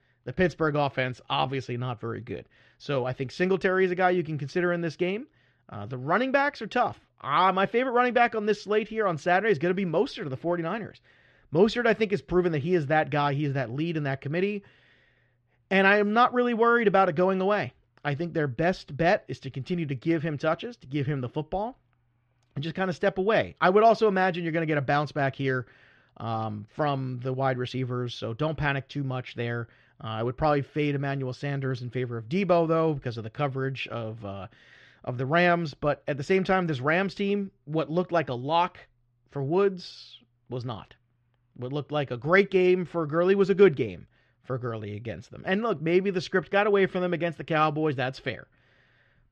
the Pittsburgh offense, obviously not very good. So I think Singletary is a guy you can consider in this game. Uh, the running backs are tough. Ah, uh, My favorite running back on this slate here on Saturday is going to be Mostert of the 49ers. Mostert, I think, has proven that he is that guy. He is that lead in that committee. And I am not really worried about it going away. I think their best bet is to continue to give him touches, to give him the football, and just kind of step away. I would also imagine you're going to get a bounce back here um, from the wide receivers. So don't panic too much there. Uh, I would probably fade Emmanuel Sanders in favor of Debo, though, because of the coverage of. Uh, of the Rams, but at the same time, this Rams team—what looked like a lock for Woods was not. What looked like a great game for Gurley was a good game for Gurley against them. And look, maybe the script got away from them against the Cowboys. That's fair.